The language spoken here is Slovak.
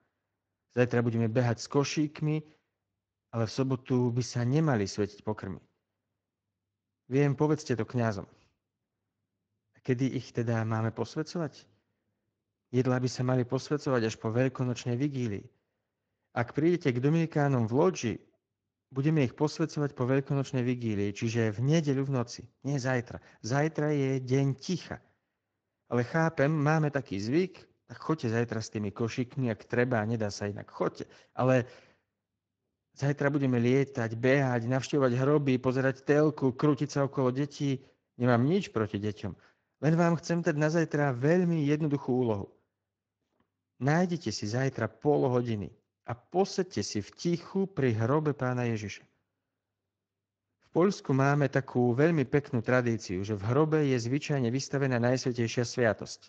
Zajtra budeme behať s košíkmi, ale v sobotu by sa nemali svetiť pokrmy. Viem, povedzte to kňazom. kedy ich teda máme posvedcovať? Jedla by sa mali posvedcovať až po veľkonočnej vigílii. Ak prídete k Dominikánom v loďi, budeme ich posvedcovať po veľkonočnej vigílii, čiže v nedeľu v noci, nie zajtra. Zajtra je deň ticha. Ale chápem, máme taký zvyk, tak choďte zajtra s tými košíkmi, ak treba, nedá sa inak, choďte. Ale Zajtra budeme lietať, behať, navštevovať hroby, pozerať telku, krútiť sa okolo detí. Nemám nič proti deťom. Len vám chcem dať teda na zajtra veľmi jednoduchú úlohu. Nájdete si zajtra pol hodiny a posedte si v tichu pri hrobe pána Ježiša. V Poľsku máme takú veľmi peknú tradíciu, že v hrobe je zvyčajne vystavená najsvetejšia sviatosť.